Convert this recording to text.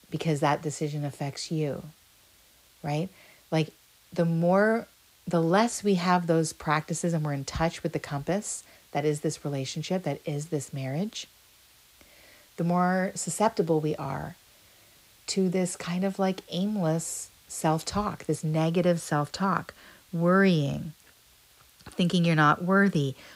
because that decision affects you, right? Like the more, the less we have those practices and we're in touch with the compass that is this relationship, that is this marriage, the more susceptible we are to this kind of like aimless self talk this negative self talk worrying thinking you're not worthy